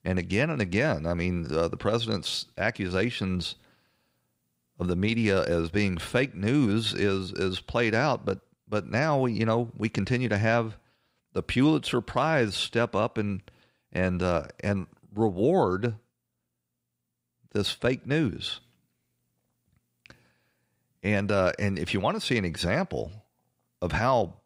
and again and again I mean the, the president's accusations of the media as being fake news is is played out but but now we you know we continue to have the Pulitzer Prize step up and and uh, and reward this fake news and uh, and if you want to see an example, of how